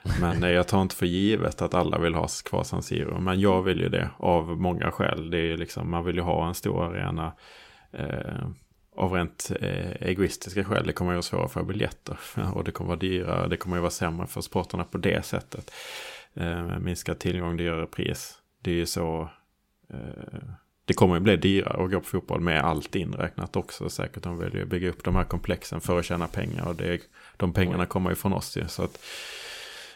men jag tar inte för givet att alla vill ha kvar San Men jag vill ju det av många skäl. Det är ju liksom, man vill ju ha en stor arena eh, av rent eh, egoistiska skäl. Det kommer ju att vara svårare för biljetter. Och det kommer att vara dyrare. Det kommer ju vara sämre för sporterna på det sättet. Eh, Minska tillgång, dyrare pris. Det är ju så. Eh, det kommer ju bli dyrare och gå på fotboll med allt inräknat också säkert. De vill ju bygga upp de här komplexen för att tjäna pengar. Och det, de pengarna mm. kommer ju från oss ju. Så att,